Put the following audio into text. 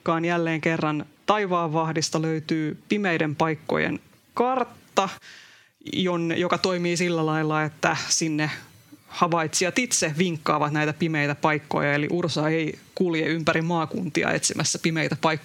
jälleen kerran taivaanvahdista löytyy pimeiden paikkojen kartta, jon, joka toimii sillä lailla, että sinne havaitsijat itse vinkkaavat näitä pimeitä paikkoja. Eli Ursa ei kulje ympäri maakuntia etsimässä pimeitä